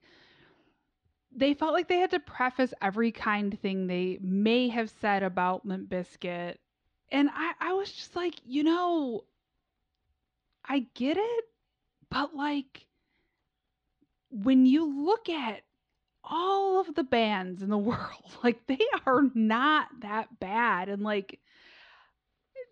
they felt like they had to preface every kind thing they may have said about Limp Biscuit. And I, I was just like, you know, I get it, but like when you look at all of the bands in the world, like they are not that bad. And like,